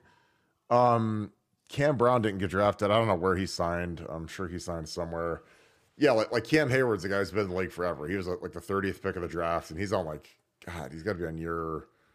Um, Cam Brown didn't get drafted. I don't know where he signed. I'm sure he signed somewhere. Yeah, like, like Cam Hayward's the guy who's been in the league forever. He was like the 30th pick of the draft, and he's on like God. He's got to be on year